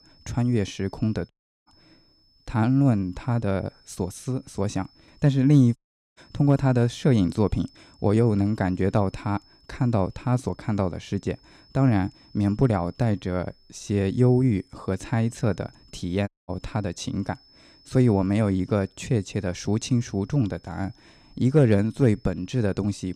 穿越时空的对。谈论他的所思所想，但是另一方，通过他的摄影作品，我又能感觉到他看到他所看到的世界。当然，免不了带着些忧郁和猜测的体验到他的情感。所以，我没有一个确切的孰轻孰重的答案。一个人最本质的东西